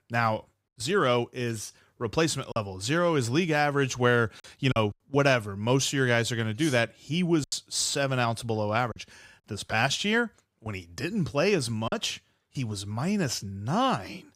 Now, zero is replacement level. Zero is league average where, you know, whatever, most of your guys are going to do that. He was seven outs below average. This past year, when he didn't play as much, he was minus nine.